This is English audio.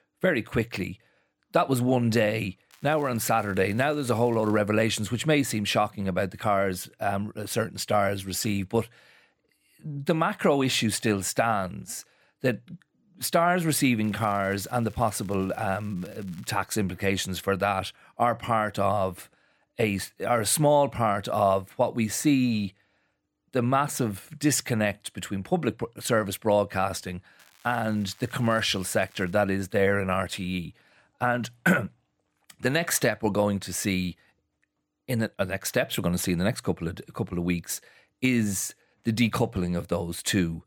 very quickly. that was one day. now we're on saturday. now there's a whole lot of revelations which may seem shocking about the cars um, certain stars receive, but the macro issue still stands that stars receiving cars and the possible um, tax implications for that are part of a, are a small part of what we see. The massive disconnect between public service broadcasting and the commercial sector that is there in r t e and the next step we're going to see in the, or the next steps we're going to see in the next couple of couple of weeks is the decoupling of those two